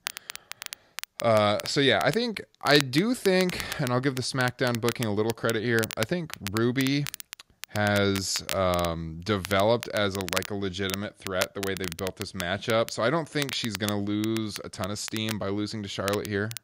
uh, so yeah i think i do think and i'll give the smackdown booking a little credit here i think ruby has um, developed as a like a legitimate threat the way they've built this matchup so i don't think she's going to lose a ton of steam by losing to charlotte here